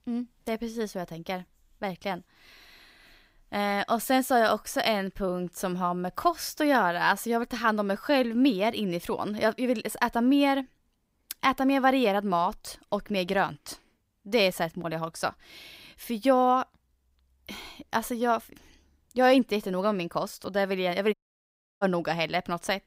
Mm. Det är precis vad jag tänker, verkligen. Och sen så har jag också en punkt som har med kost att göra. Alltså jag vill ta hand om mig själv mer inifrån. Jag vill äta mer, äta mer varierad mat och mer grönt. Det är ett mål jag har också. För jag, alltså jag, jag är inte noga om min kost och där vill jag, jag vill för noga heller på något